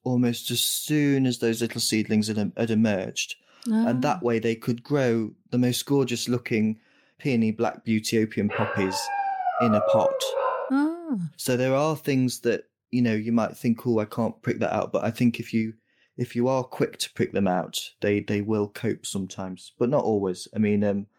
almost as soon as those little seedlings had emerged, oh. and that way they could grow the most gorgeous looking, peony black beauty opium poppies, in a pot. Oh. So there are things that you know you might think, oh, I can't prick that out, but I think if you if you are quick to prick them out, they they will cope sometimes, but not always. I mean, um,